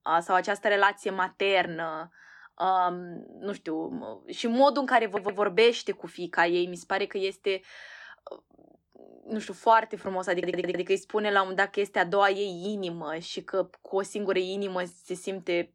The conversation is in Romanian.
sau această relație maternă. Um, nu știu, și modul în care vorbește cu fica ei, mi se pare că este nu știu, foarte frumos, adică îi spune la un moment dat că este a doua ei inimă și că cu o singură inimă se simte